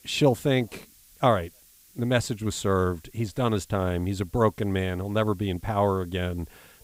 she'll think all right the message was served he's done his time he's a broken man he'll never be in power again